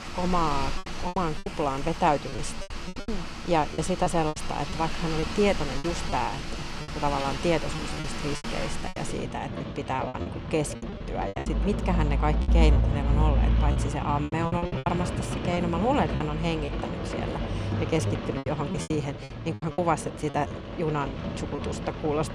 omaa omaan kuplaan vetäytymistä mm. ja, ja sitä sellaista, että vaikka hän oli tietoinen just tämä, että, että niin kuin tavallaan tietoisuus niistä riskeistä ja siitä, että nyt pitää vaan niin kuin keskittyä ja sit mitkähän ne kaikki keinot hänellä on olleet, paitsi se amme on ollut varmasti se keino. Mä luulen, että hän on hengittänyt siellä ja keskittynyt johonkin mm. siihen niin kuin hän kuvasi, että sitä junan sukutusta,